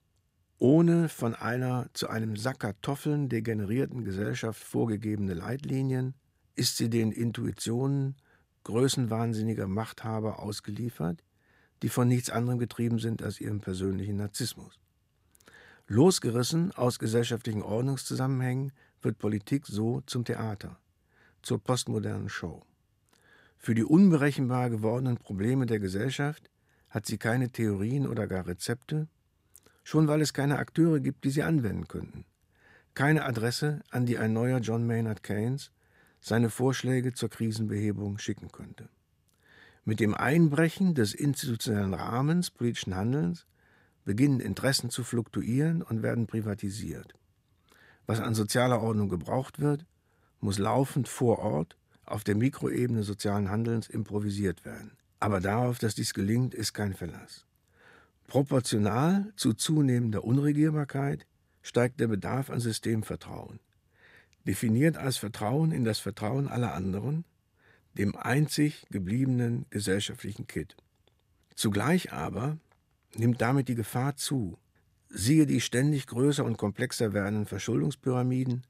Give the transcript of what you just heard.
ohne von einer zu einem Sack Kartoffeln degenerierten Gesellschaft vorgegebene Leitlinien, ist sie den Intuitionen größenwahnsinniger Machthaber ausgeliefert, die von nichts anderem getrieben sind als ihrem persönlichen Narzissmus. Losgerissen aus gesellschaftlichen Ordnungszusammenhängen wird Politik so zum Theater, zur postmodernen Show. Für die unberechenbar gewordenen Probleme der Gesellschaft hat sie keine Theorien oder gar Rezepte, schon weil es keine Akteure gibt, die sie anwenden könnten, keine Adresse, an die ein neuer John Maynard Keynes seine Vorschläge zur Krisenbehebung schicken könnte. Mit dem Einbrechen des institutionellen Rahmens politischen Handelns beginnen Interessen zu fluktuieren und werden privatisiert. Was an sozialer Ordnung gebraucht wird, muss laufend vor Ort auf der Mikroebene sozialen Handelns improvisiert werden. Aber darauf, dass dies gelingt, ist kein Verlass. Proportional zu zunehmender Unregierbarkeit steigt der Bedarf an Systemvertrauen, definiert als Vertrauen in das Vertrauen aller anderen, dem einzig gebliebenen gesellschaftlichen Kit. Zugleich aber nimmt damit die Gefahr zu, siehe die ständig größer und komplexer werdenden Verschuldungspyramiden